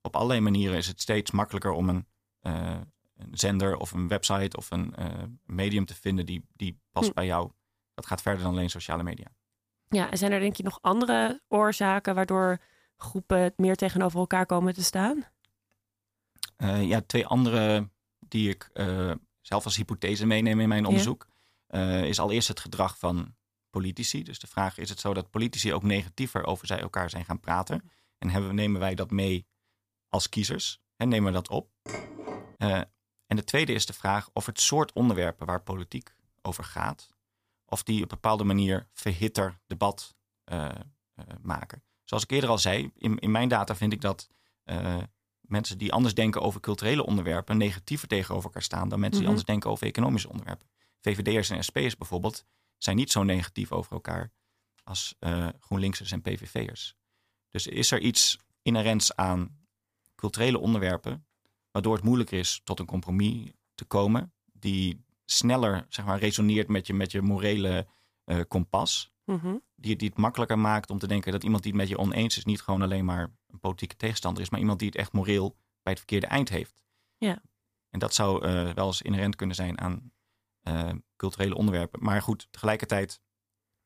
Op allerlei manieren is het steeds makkelijker om een, uh, een zender of een website of een uh, medium te vinden die, die past hm. bij jou. Dat gaat verder dan alleen sociale media. Ja, en zijn er denk je nog andere oorzaken waardoor. Groepen meer tegenover elkaar komen te staan? Uh, ja, twee andere die ik uh, zelf als hypothese meeneem in mijn onderzoek yeah. uh, is allereerst het gedrag van politici. Dus de vraag is het zo dat politici ook negatiever over zij elkaar zijn gaan praten? En hebben, nemen wij dat mee als kiezers en nemen we dat op? Uh, en de tweede is de vraag of het soort onderwerpen waar politiek over gaat, of die op een bepaalde manier verhitter debat uh, uh, maken. Zoals ik eerder al zei, in, in mijn data vind ik dat uh, mensen die anders denken over culturele onderwerpen negatiever tegenover elkaar staan dan mensen die mm-hmm. anders denken over economische onderwerpen. VVD'ers en SP'ers bijvoorbeeld zijn niet zo negatief over elkaar als uh, GroenLinksers en PVV'ers. Dus is er iets inherents aan culturele onderwerpen waardoor het moeilijker is tot een compromis te komen, die sneller zeg maar, resoneert met je, met je morele uh, kompas die het makkelijker maakt om te denken... dat iemand die het met je oneens is... niet gewoon alleen maar een politieke tegenstander is... maar iemand die het echt moreel bij het verkeerde eind heeft. Ja. En dat zou uh, wel eens inherent kunnen zijn... aan uh, culturele onderwerpen. Maar goed, tegelijkertijd...